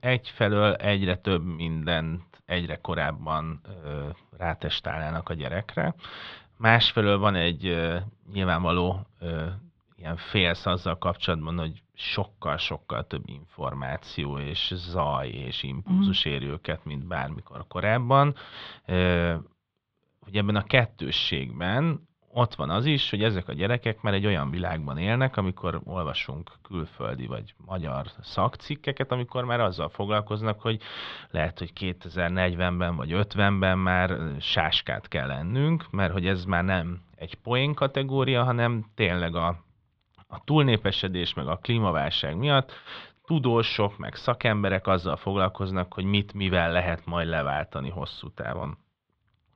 egyfelől egyre több mindent egyre korábban rátestálnának a gyerekre. Másfelől van egy nyilvánvaló ilyen félsz azzal kapcsolatban, hogy sokkal-sokkal több információ és zaj és impulzus ér őket, mint bármikor korábban. Hogy ebben a kettősségben ott van az is, hogy ezek a gyerekek már egy olyan világban élnek, amikor olvasunk külföldi vagy magyar szakcikkeket, amikor már azzal foglalkoznak, hogy lehet, hogy 2040-ben vagy 50-ben már sáskát kell lennünk, mert hogy ez már nem egy poén kategória, hanem tényleg a a túlnépesedés, meg a klímaválság miatt tudósok, meg szakemberek azzal foglalkoznak, hogy mit, mivel lehet majd leváltani hosszú távon.